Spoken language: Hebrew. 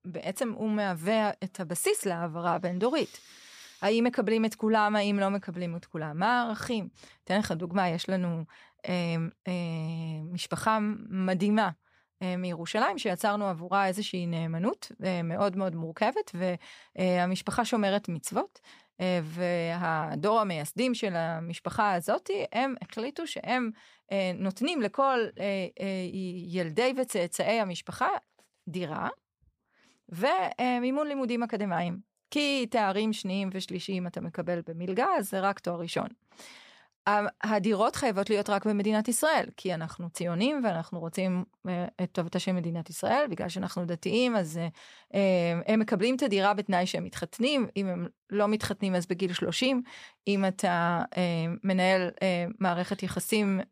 הוא מהווה את הבסיס להעברה בין דורית. האם מקבלים את כולם האם לא מקבלים את כולם מה הערכים. אתן לך דוגמה יש לנו משפחה מדהימה. מירושלים שיצרנו עבורה איזושהי נאמנות מאוד מאוד מורכבת והמשפחה שומרת מצוות והדור המייסדים של המשפחה הזאתי הם החליטו שהם נותנים לכל ילדי וצאצאי המשפחה דירה ומימון לימודים אקדמיים כי תארים שניים ושלישיים אתה מקבל במלגה זה רק תואר ראשון. הדירות חייבות להיות רק במדינת ישראל כי אנחנו ציונים ואנחנו רוצים אה, טוב את טובתה של מדינת ישראל בגלל שאנחנו דתיים אז אה, הם מקבלים את הדירה בתנאי שהם מתחתנים אם הם לא מתחתנים אז בגיל 30 אם אתה אה, מנהל אה, מערכת יחסים